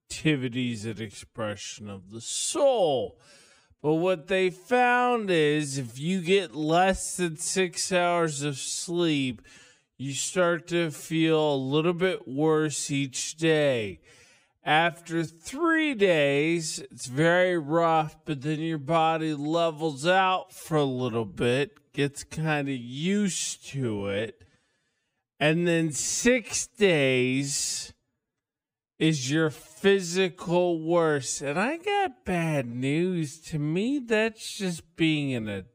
is an expression of the soul but what they found is if you get less than 6 hours of sleep you start to feel a little bit worse each day after 3 days it's very rough but then your body levels out for a little bit gets kind of used to it and then 6 days is your physical worse. And I got bad news. To me that's just being an